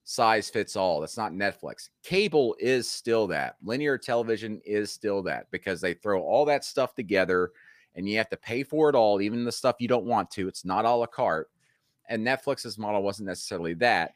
That's not Netflix. Cable is still that. Linear television is still that because they throw all that stuff together and you have to pay for it all, even the stuff you don't want to. It's not all a cart and Netflix's model wasn't necessarily that.